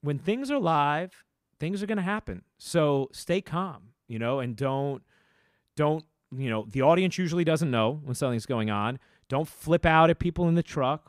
when things are live. Things are going to happen, so stay calm, you know, and don't, don't, you know, the audience usually doesn't know when something's going on." Don't flip out at people in the truck